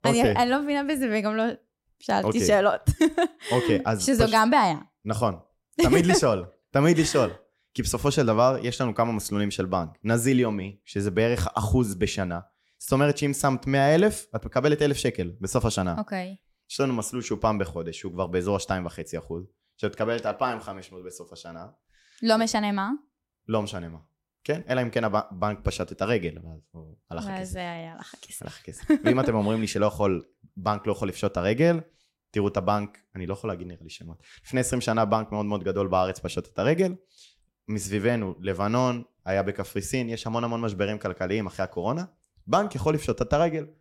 אני, אני לא מבינה בזה וגם לא שאלתי okay. שאלות, okay, אז שזו ש... גם בעיה. נכון, תמיד לשאול, תמיד לשאול, כי בסופו של דבר יש לנו כמה מסלולים של בנק, נזיל יומי, שזה בערך אחוז בשנה, זאת אומרת שאם שמת 100 אלף, את מקבלת אלף שקל בסוף השנה. אוקיי. Okay. יש לנו מסלול שהוא פעם בחודש, שהוא כבר באזור ה-2.5%, שאת תקבל את 2500 בסוף השנה. לא משנה מה? לא משנה מה. כן, אלא אם כן הבנק פשט את הרגל, ואז הלך, הלך הכסף. ואז הלך הכסף. ואם אתם אומרים לי שלא יכול, בנק לא יכול לפשוט את הרגל, תראו את הבנק, אני לא יכול להגיד נראה לי שמות. לפני 20 שנה בנק מאוד מאוד גדול בארץ פשוט את הרגל, מסביבנו לבנון, היה בקפריסין, יש המון המון משברים כלכליים אחרי הקורונה, בנק יכול לפשוט את הרגל,